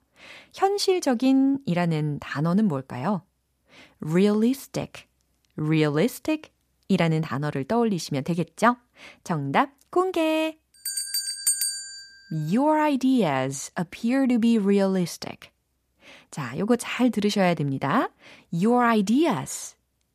현실적인이라는 단어는 뭘까요? Realistic. Realistic. 이라는 단어를 떠올리시면 되겠죠. 정답, 공개! (your ideas) (appear to be realistic) 자 요거 잘 들으셔야 됩니다 (your ideas)